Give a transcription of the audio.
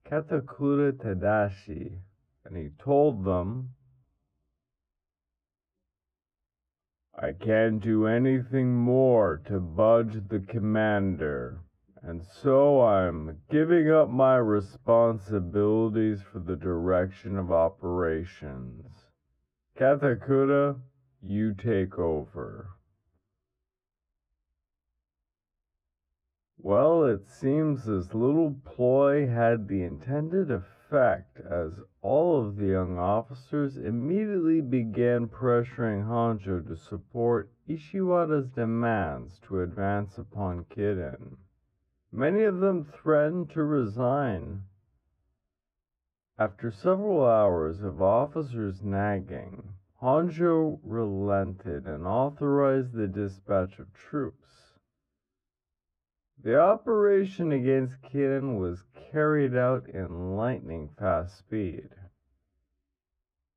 Katakura Tadashi, and he told them I can't do anything more to budge the commander, and so I am giving up my responsibilities for the direction of operations. Katakura, you take over well it seems this little ploy had the intended effect as all of the young officers immediately began pressuring hanjo to support ishiwada's demands to advance upon kiden many of them threatened to resign after several hours of officers nagging hanjo relented and authorized the dispatch of troops the operation against kiden was carried out in lightning fast speed